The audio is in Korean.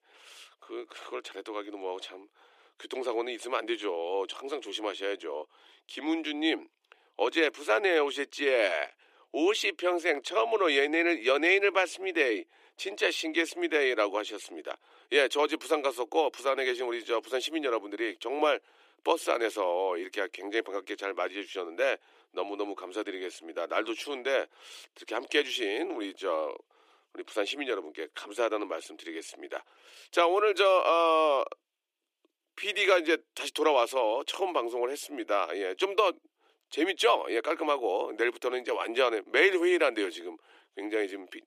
그 그걸 잘 해도 가기도 뭐하고 참 교통사고는 있으면 안 되죠. 항상 조심하셔야죠. 김은주님 어제 부산에 오셨지5 오시 평생 처음으로 연예인을 연예인을 봤습니다. 진짜 신기했습니다.라고 하셨습니다. 예, 저 어제 부산 갔었고 부산에 계신 우리 저 부산 시민 여러분들이 정말 버스 안에서 이렇게 굉장히 반갑게 잘 맞이해주셨는데 너무 너무 감사드리겠습니다. 날도 추운데 이렇게 함께해주신 우리 저 우리 부산 시민 여러분께 감사하다는 말씀 드리겠습니다. 자, 오늘 저, 어, PD가 이제 다시 돌아와서 처음 방송을 했습니다. 예, 좀더 재밌죠? 예, 깔끔하고. 내일부터는 이제 완전 매일 회의를 한대요, 지금. 굉장히 지금